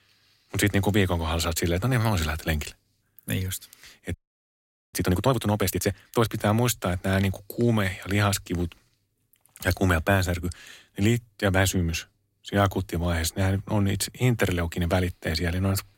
sitten niin kuin viikon kohdalla sä silleen, että no niin, mä oon sillä lenkille. Niin just. Et siitä on niin kuin toivottu nopeasti, että se tois pitää muistaa, että nämä niin kuin kuume ja lihaskivut ja kuumea pääsärky, päänsärky, ja niin väsymys, Siinä akuuttivaiheessa, nehän on itse interleukin välitteisiä, eli noin